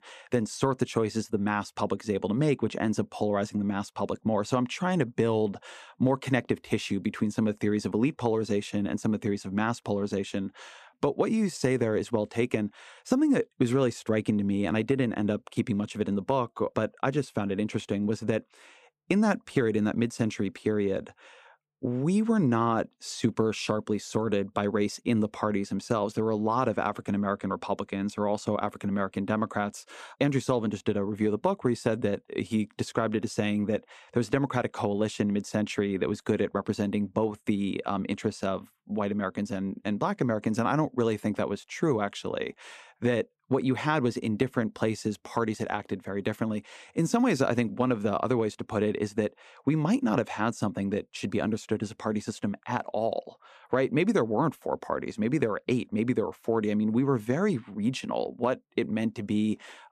then sort the choices the mass public is able to make, which ends up polarizing the mass public more. So I'm trying to build more connective tissue between some of the theories of elite polarization and some of the theories of mass polarization. But what you say there is well taken. Something that was really striking to me, and I didn't end up keeping much of it in the book, but I just found it interesting, was that in that period, in that mid-century period we were not super sharply sorted by race in the parties themselves there were a lot of african-american republicans or also african-american democrats andrew sullivan just did a review of the book where he said that he described it as saying that there was a democratic coalition mid-century that was good at representing both the um, interests of white americans and, and black americans and i don't really think that was true actually that what you had was in different places. Parties had acted very differently. In some ways, I think one of the other ways to put it is that we might not have had something that should be understood as a party system at all, right? Maybe there weren't four parties. Maybe there were eight. Maybe there were forty. I mean, we were very regional. What it meant to be